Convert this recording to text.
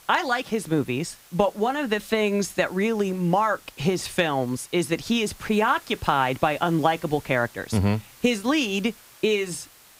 I like his movies, but one of the things that really mark his films is that he is preoccupied by unlikable characters. Mm-hmm. His lead is